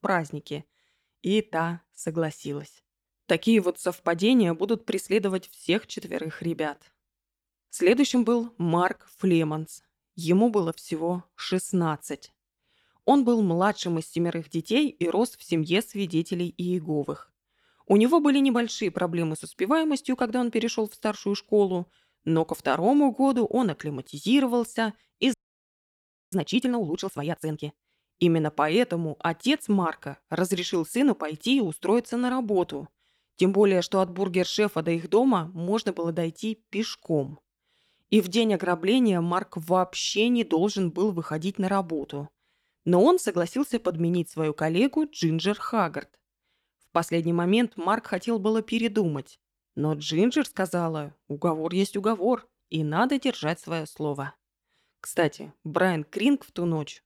празднике. И та согласилась. Такие вот совпадения будут преследовать всех четверых ребят. Следующим был Марк Флеманс. Ему было всего 16. Он был младшим из семерых детей и рос в семье свидетелей Иеговых. У него были небольшие проблемы с успеваемостью, когда он перешел в старшую школу, но ко второму году он акклиматизировался и значительно улучшил свои оценки. Именно поэтому отец Марка разрешил сыну пойти и устроиться на работу, тем более, что от бургер-шефа до их дома можно было дойти пешком. И в день ограбления Марк вообще не должен был выходить на работу но он согласился подменить свою коллегу Джинджер Хаггард. В последний момент Марк хотел было передумать, но Джинджер сказала «Уговор есть уговор, и надо держать свое слово». Кстати, Брайан Кринг в ту ночь